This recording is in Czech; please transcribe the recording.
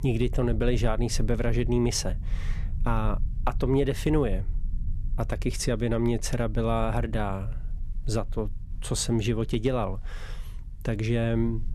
Nikdy to nebyly žádný sebevražedný mise. a, a to mě definuje. A taky chci, aby na mě dcera byla hrdá za to, co jsem v životě dělal. Takže